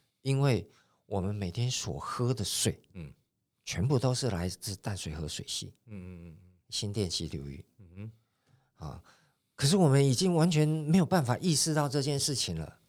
因为我们每天所喝的水，嗯，全部都是来自淡水河水系。嗯嗯嗯,嗯，新电溪流域。嗯嗯,嗯，嗯、啊，可是我们已经完全没有办法意识到这件事情